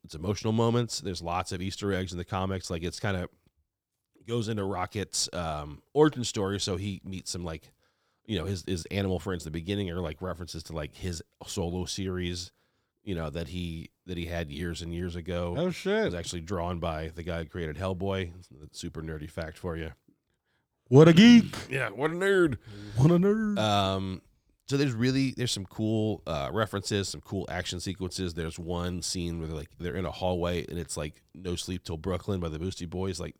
it's emotional moments there's lots of easter eggs in the comics like it's kind of goes into rocket's um, origin story so he meets some like you know his, his animal friends in the beginning are, like references to like his solo series you know that he that he had years and years ago oh shit it was actually drawn by the guy who created hellboy it's a super nerdy fact for you what a geek! Yeah, what a nerd! What a nerd! Um, so there's really there's some cool uh, references, some cool action sequences. There's one scene where they're like they're in a hallway and it's like no sleep till Brooklyn by the Boosty Boys, like